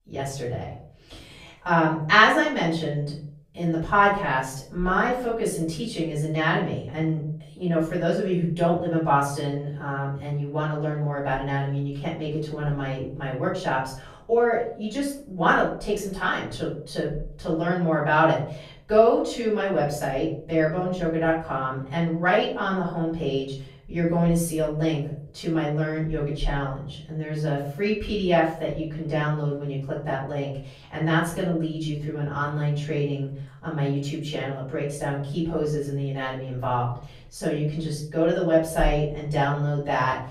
yesterday. Um, as I mentioned in the podcast, my focus in teaching is anatomy, and you know, for those of you who don't live in Boston um, and you want to learn more about anatomy and you can't make it to one of my my workshops, or you just want to take some time to to to learn more about it, go to my website, barebonesyoga.com, and right on the homepage, you're going to see a link to my Learn Yoga Challenge. And there's a free PDF that you can download when you click that link. And that's going to lead you through an online training on my YouTube channel. It breaks down key poses and the anatomy involved. So you can just go to the website and download that